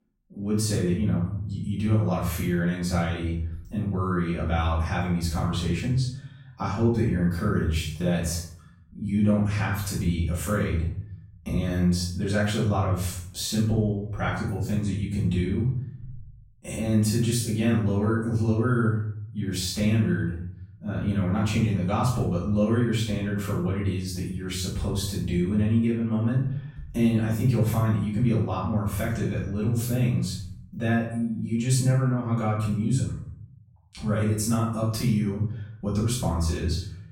would say that, you know, you, you do have a lot of fear and anxiety and worry about having these conversations, I hope that you're encouraged that you don't have to be afraid. And there's actually a lot of simple practical things that you can do. And to just again, lower lower your standard, uh, you know, we're not changing the gospel, but lower your standard for what it is that you're supposed to do in any given moment. And I think you'll find that you can be a lot more effective at little things that you just never know how God can use them. right? It's not up to you what the response is.